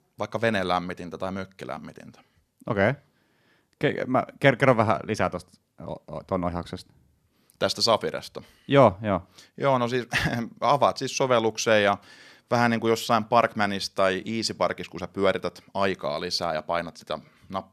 vaikka venelämmitintä tai mökkilämmitintä. Okei. Okay. Ke- Kerron vähän lisää tuon o- ohjauksesta. Tästä Safirasta. Joo, joo. Joo, no siis avaat siis sovellukseen ja vähän niin kuin jossain Parkmanissa tai Easy Parkissa, kun sä pyörität aikaa lisää ja painat sitä